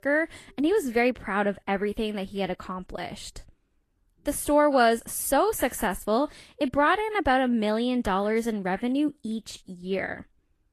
and he was very proud of everything that he had accomplished. The store was so successful, it brought in about a million dollars in revenue each year.